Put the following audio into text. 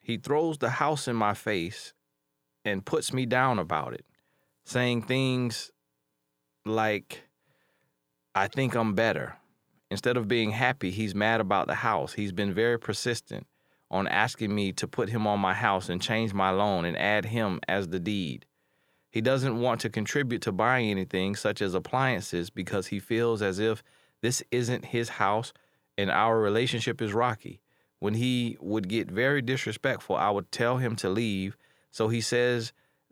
He throws the house in my face and puts me down about it, saying things like, I think I'm better. Instead of being happy, he's mad about the house. He's been very persistent on asking me to put him on my house and change my loan and add him as the deed. He doesn't want to contribute to buying anything, such as appliances, because he feels as if this isn't his house and our relationship is rocky. When he would get very disrespectful, I would tell him to leave. So he says